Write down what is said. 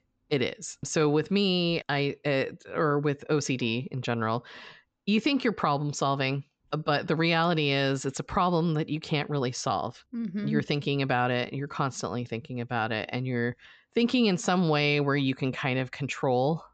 it is. So, with me, I, uh, or with OCD in general, you think you're problem solving. But the reality is, it's a problem that you can't really solve. Mm-hmm. You're thinking about it, and you're constantly thinking about it, and you're thinking in some way where you can kind of control